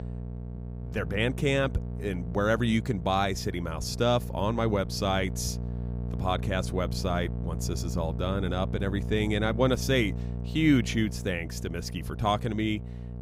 their band camp and wherever you can buy City Mouse stuff on my websites, the podcast website, once this is all done and up and everything. And I want to say huge, huge thanks to Miski for talking to me.